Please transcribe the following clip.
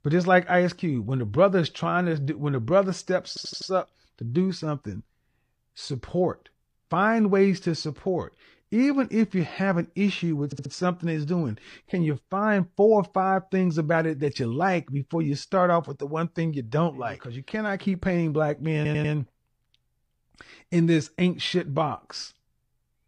but just like ISQ, when the brother's trying to do, when the brother steps up to do something support find ways to support even if you have an issue with something he's doing can you find four or five things about it that you like before you start off with the one thing you don't like cuz you cannot keep painting black men in this ain't shit box